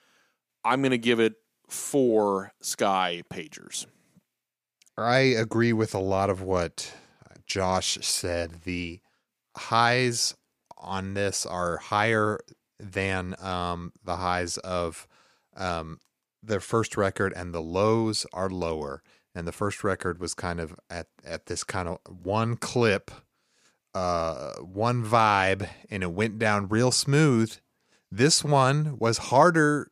i'm going to give it four sky pagers i agree with a lot of what josh said the highs on this are higher than um the highs of um their first record and the lows are lower. And the first record was kind of at, at this kind of one clip uh one vibe and it went down real smooth. This one was harder